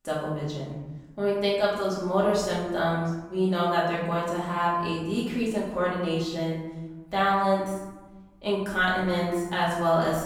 double vision. When we think of those motor symptoms, we know that they're going to have a decrease in coordination, balance, incontinence, as well as